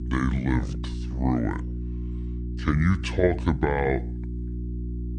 They lived right. through it. Can you talk about